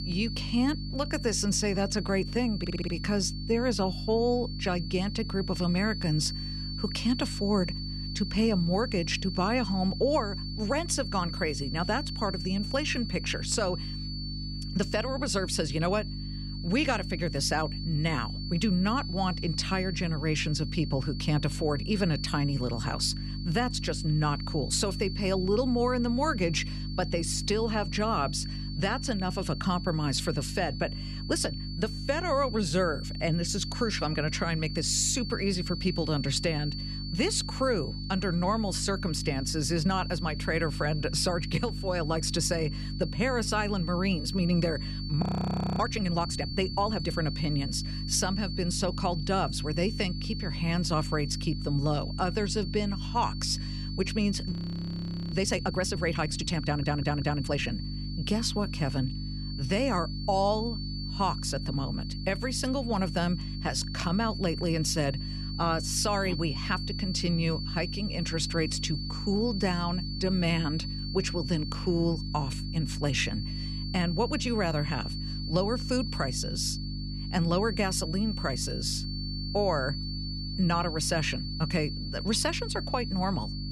you can't look at this and say, "That's a great thing, because there is a whole gigantic group of Americans who can't afford. To pay a mortgage, to buy a home, or rents have gone crazy. Now, that's part of the inflation picture. So the Federal Reserve says, you know what? We got to figure this out now. We do not want entire generations of people who can't afford even a tiny little house. That's just not cool. So if they pay a little more in the mortgage, but they still have jobs, that's enough of a compromise for the Fed. But listen, the Federal Reserve, and this is crucial. I'm going to try and make this super easy for people to understand. This crew, under normal circumstances, is not as my trader friend Sarge Guilfoyle likes to say, the Paris Island Marines, meaning they're marching in lockstep. They all have different opinions. Some have been so called doves, where they think keep your hands off rates, keep them low. Others have been hawks, which means they say aggressive rate hikes to do tamp down inflation. Guess what, Kevin? They are all hawks at the moment. Every single one of them has come out lately and said, uh, sorry, we have to continue hiking interest rates to cool down demand, which will then cool off inflation. And what would you rather have? Lower food prices and lower gasoline prices or not a recession okay recessions are quite normal